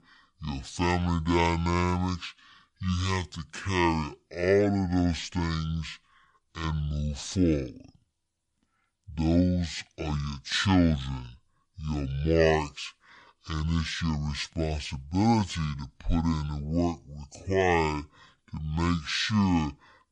your family dynamics, you have to carry all of those things and move forward. Those are your children, your marks, and it's your responsibility to put in the work required to make sure